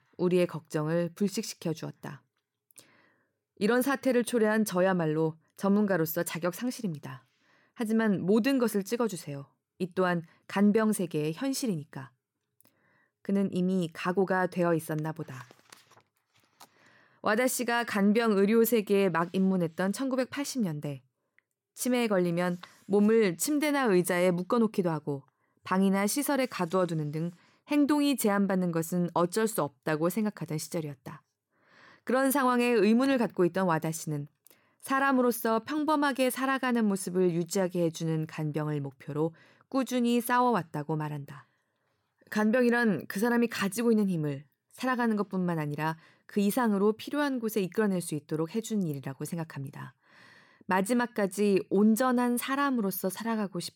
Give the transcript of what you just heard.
우리의 걱정을 불식시켜 주었다. 이런 사태를 초래한 저야말로 전문가로서 자격 상실입니다. 하지만 모든 것을 찍어주세요. 이 또한 간병세계의 현실이니까. 그는 이미 각오가 되어 있었나 보다. 와다 씨가 간병 의료 세계에 막 입문했던 1980년대. 치매에 걸리면 몸을 침대나 의자에 묶어놓기도 하고 방이나 시설에 가두어두는 등 행동이 제한받는 것은 어쩔 수 없다고 생각하던 시절이었다. 그런 상황에 의문을 갖고 있던 와다 씨는 사람으로서 평범하게 살아가는 모습을 유지하게 해주는 간병을 목표로 꾸준히 싸워왔다고 말한다. 간병이란 그 사람이 가지고 있는 힘을 살아가는 것뿐만 아니라 그 이상으로 필요한 곳에 이끌어낼 수 있도록 해준 일이라고 생각합니다. 마지막까지 온전한 사람으로서 살아가고